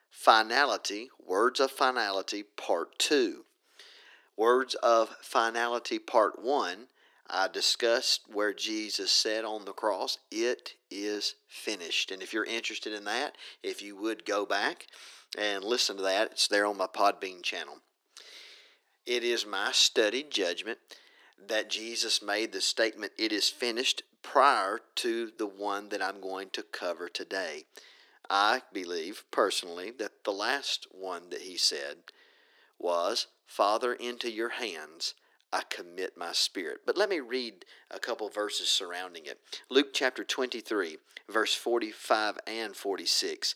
Finality, Words of Finality Part 2. Words of Finality Part 1 I discussed where Jesus said on the cross it is finished and if you're interested in that if you would go back and listen to that it's there on my podbean channel. it is my studied judgment that jesus made the statement it is finished prior to the one that i'm going to cover today i believe personally that the last one that he said was father into your hands. I commit my spirit but let me read a couple of verses surrounding it luke chapter 23 verse 45 and 46